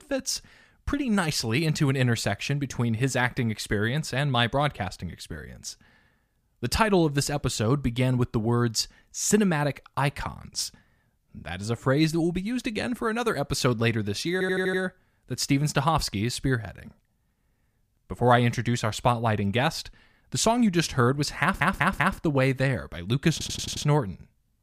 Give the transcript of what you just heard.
fits pretty nicely into an intersection between his acting experience and my broadcasting experience the title of this episode began with the words cinematic icons that is a phrase that will be used again for another episode later this year that Steven stahofsky is spearheading before I introduce our spotlighting guest, the song you just heard was Half the Way There by Lucas Norton